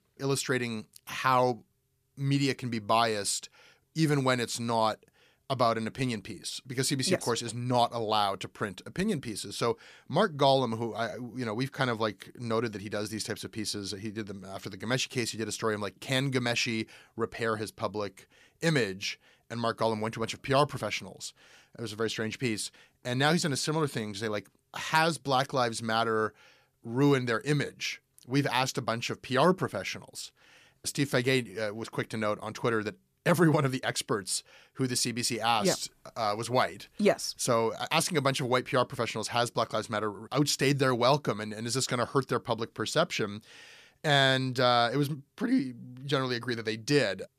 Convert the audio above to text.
illustrating how media can be biased even when it's not about an opinion piece because CBC, yes. of course, is not allowed to print opinion pieces. So Mark Gollum, who I you know we've kind of like noted that he does these types of pieces. He did them after the Gomeshi case. He did a story. I'm like, can Gomeshi repair his public image? And Mark Gollum went to a bunch of PR professionals. It was a very strange piece. And now he's done a similar thing. To say like, has Black Lives Matter ruined their image? We've asked a bunch of PR professionals. Steve Fagate uh, was quick to note on Twitter that every one of the experts who the cbc asked yeah. uh, was white yes so asking a bunch of white pr professionals has black lives matter outstayed their welcome and, and is this going to hurt their public perception and uh, it was pretty generally agreed that they did